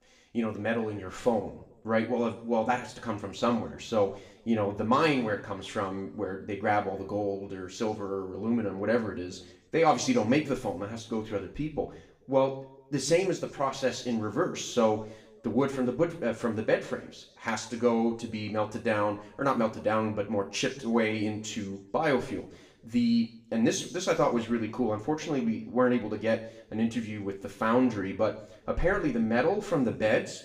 you know, the metal in your phone right well well that has to come from somewhere so you know the mine where it comes from where they grab all the gold or silver or aluminum whatever it is they obviously don't make the phone that has to go through other people well the same is the process in reverse so the wood from the wood, uh, from the bed frames has to go to be melted down or not melted down but more chipped away into biofuel the and this, this I thought was really cool. Unfortunately, we weren't able to get an interview with the foundry, but apparently, the metal from the